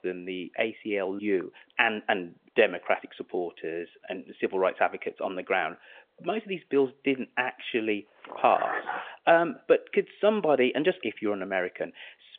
them the ACLU and and democratic supporters and civil rights advocates on the ground most of these bills didn't actually pass um but could somebody and just if you're an american